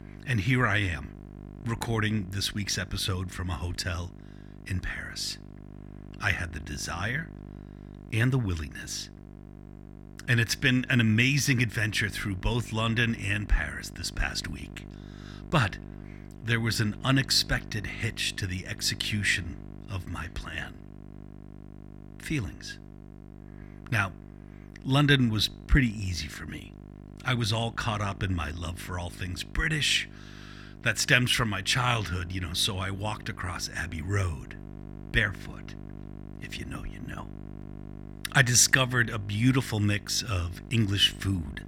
And here I am, recording this week's episode from a hotel. In Paris, I had the desire and the willingness. And it's been an amazing adventure through both London and Paris this past week. But there was an unexpected hitch to the execution of my plan feelings. Now, London was pretty easy for me. I was all caught up in my love for all things British. That stems from my childhood, you know, so I walked across Abbey Road, barefoot, if you know, you know. I discovered a beautiful mix of English food,